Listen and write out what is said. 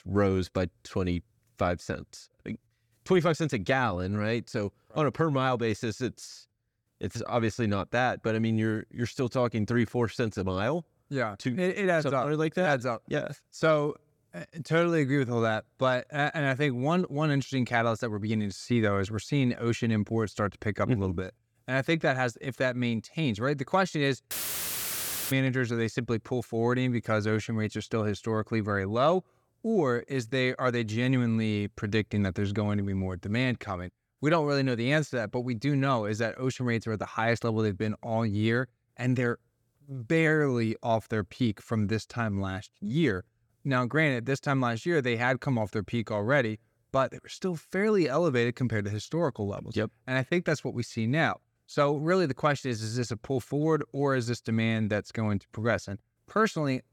rose by 25 cents. 25 cents a gallon, right? So on a per mile basis, it's it's obviously not that, but I mean, you're you're still talking three, four cents a mile. Yeah, to, it, it, adds so, like that. it adds up. Adds up. Yeah. So, uh, totally agree with all that. But, uh, and I think one one interesting catalyst that we're beginning to see though is we're seeing ocean imports start to pick up mm-hmm. a little bit. And I think that has, if that maintains, right? The question is, managers are they simply pull forwarding because ocean rates are still historically very low, or is they are they genuinely predicting that there's going to be more demand coming? We don't really know the answer to that, but we do know is that ocean rates are at the highest level they've been all year, and they're barely off their peak from this time last year now granted this time last year they had come off their peak already but they were still fairly elevated compared to historical levels yep and i think that's what we see now so really the question is is this a pull forward or is this demand that's going to progress and personally